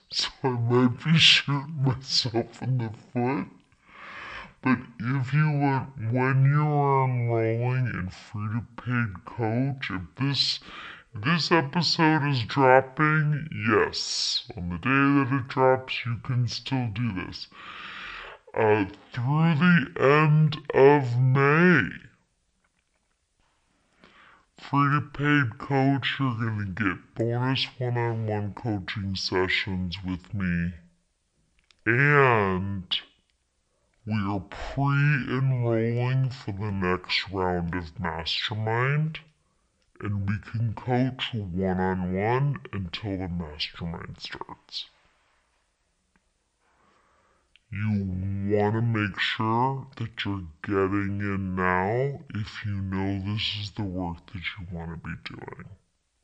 So I might be shooting myself in the foot. But if you when you are enrolling in Free to Paid Coach, if this, if this episode is dropping, yes, on the day that it drops, you can still do this uh, through the end of May free to paid coach you're going to get bonus one-on-one coaching sessions with me and we are pre-enrolling for the next round of mastermind and we can coach one-on-one until the mastermind starts you want to make sure that you're getting in now if you know this is the work that you want to be doing